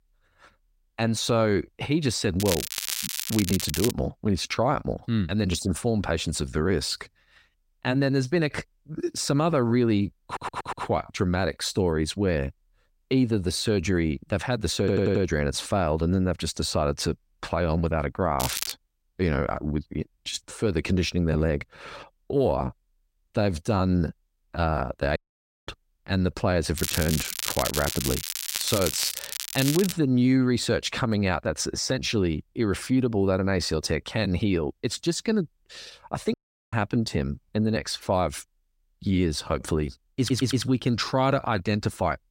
and so he just said, well, we need to do it more. We need to try it more mm. and then just inform patients of the risk. And then there's been a, some other really quite dramatic stories where either the surgery, they've had the surgery and it's failed and then they've just decided to play on without a graft, you know, with just further conditioning their leg, or they've done uh, the healed and the players have returned quite rapidly. So it's, and with the new research coming out, that's essentially irrefutable that an ACL tear can heal. It's just going to, I think happen, Tim, in the next five years, hopefully, is we can try to identify